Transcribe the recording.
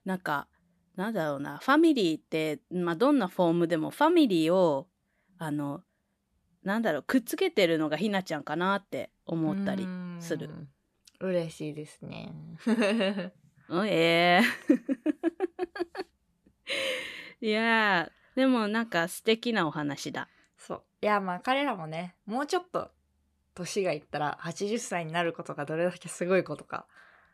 なんか、なんだろうな、ファミリーって、まあ、どんなフォームでも、ファミリーを、あの、なんだろう、くっつけてるのがひなちゃんかなって思ったりする。嬉しいですね。おええー。いやーでもなんか素敵なお話だ。そう。いやーまあ彼らもね、もうちょっと年がいったら80歳になることがどれだけすごいことか